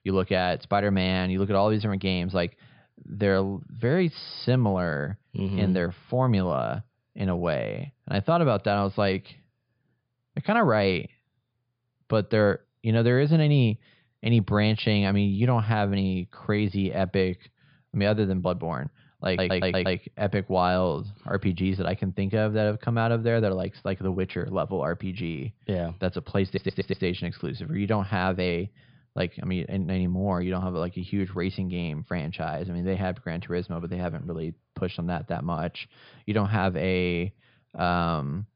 you look at Spider Man, you look at all these different games, like they're very similar mm-hmm. in their formula in a way. And I thought about that. And I was like, you're kind of right. But there, you know, there isn't any any branching. I mean, you don't have any crazy epic, I mean, other than Bloodborne. Like epic wild RPGs that I can think of that have come out of there that are like like The Witcher level RPG. Yeah, that's a PlayStation exclusive. Where you don't have a like, I mean, anymore you don't have like a huge racing game franchise. I mean, they have Gran Turismo, but they haven't really pushed on that that much. You don't have a um